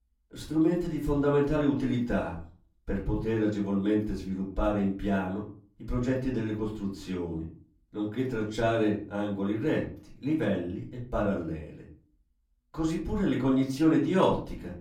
strumenti di fondamentale utilità per poter agevolmente sviluppare in piano i progetti delle costruzioni, nonché tracciare angoli retti, livelli e parallele. Così pure le cognizioni di ottica